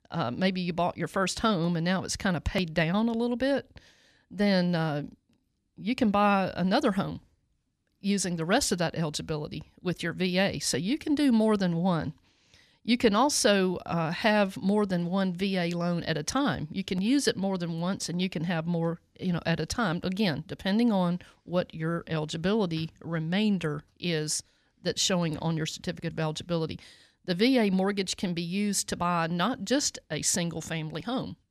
uh, maybe you bought your first home and now it's kind of paid down a little bit. Then uh, you can buy another home using the rest of that eligibility with your va so you can do more than one you can also uh, have more than one va loan at a time you can use it more than once and you can have more you know at a time again depending on what your eligibility remainder is that's showing on your certificate of eligibility the va mortgage can be used to buy not just a single family home